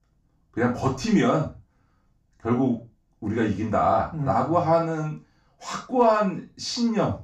그냥 버티면 결국 우리가 이긴다.'라고 음. 하는 확고한 신념.